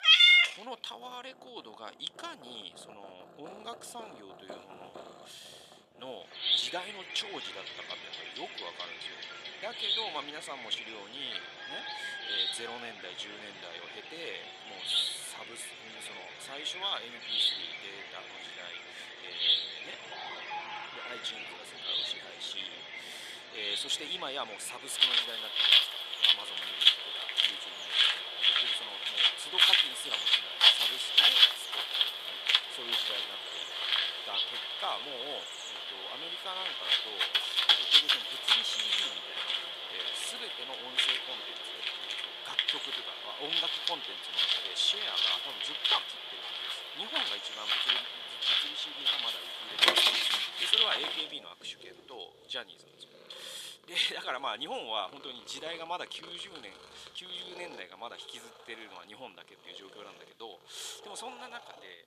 、このタワーレコードがいかにその音楽産業というものの時代の寵児だったかっていうのがよくわかるんですよ。だけど、まあ、皆さんも資料に、ねえー、0年代、10年代を経てもうサブその最初は MP3、データの時代、えーね、で iTunes が世界を支配し、えー、そして今やもうサブスクの時代になっているじゃないですか Amazon ミュージックだ YouTube ミュージックだ結局その、もう都度課金すらもしないサブスクで Spotify とか、ね、そういう時代になっていて。結果、もう、えっと、アメリカなんかだと、結局、その物理 CD みたいなものって、すべての音声コンテンツ、えっと、楽曲というか、音楽コンテンツの中で、シェアが多分10%切ってるはずです。日本が一番物理、物理 CD がまだ売れてるんですよ。で、それは AKB の握手券と、ジャニーズなんですよ。で、だからまあ、日本は本当に時代がまだ90年、90年代がまだ引きずってるのは日本だけっていう状況なんだけど、でもそんな中で